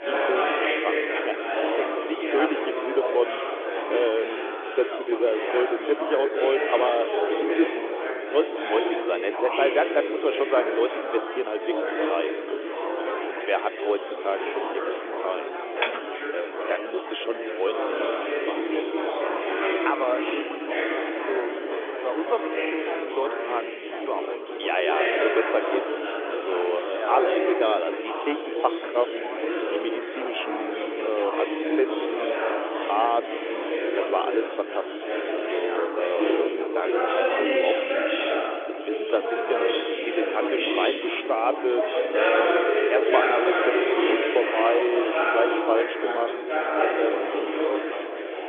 wie ein König empfangen werden. Jetzt nicht ja. König im Sinne von, äh, dass sie dir da einen goldenen Teppich ausrollen, aber zumindest sollten sie freundlich sein. Denn, weil da muss man schon sagen, die Leute investieren halt wirklich Zeit. Ne? Und wer hat ja. heutzutage schon wirklich Zeit? dann musste schon freundlich behandelt werden würde ich sagen aber ich muss, also bei unserem besuch jetzt die leute waren überaus freundlich ja ja also besser geht nicht also äh, ja. alle egal also die thekenfachkraft die medizinischen äh, assistenten arzt das war alles fantastisch. Also ja. äh, da habe ich überhaupt nichts zu meckern. Also wir sind da ein bisschen dilettantisch reingestartet, äh, erstmal an der Rezeption vorbei, schon gleich falsch gemacht. Ähm, und